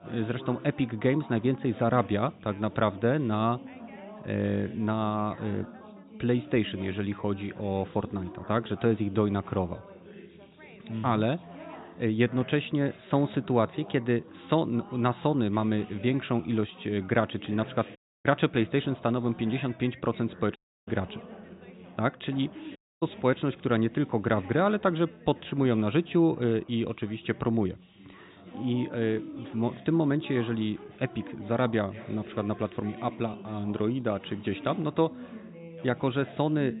zresztą Epic Games najwięcej zarabia tak naprawdę na, na PlayStation, jeżeli chodzi o Fortnite'a, tak? że to jest ich dojna krowa. Hmm. Ale jednocześnie są sytuacje, kiedy son, na Sony mamy większą ilość graczy, czyli na przykład gracze PlayStation stanowią 55% społeczności graczy. Tak? Czyli to społeczność, która nie tylko gra w grę, ale także podtrzymuje ją na życiu i oczywiście promuje. I w tym momencie, jeżeli Epic zarabia na przykład na platformie Apple, Androida czy gdzieś tam, no to jako, że Sony